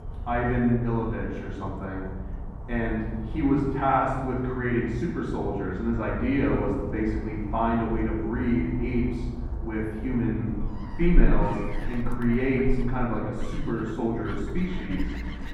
Ivan Ilovich or something. And he was tasked with creating super soldiers. And his idea was to basically find a way to breed apes with human females and create some kind of like a super soldier species,